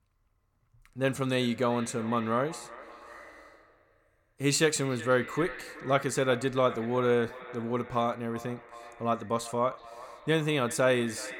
then from there you go on to Monroe's his section was very quick like I said I did like the water the water part and everything I like the boss fight. The only thing I'd say is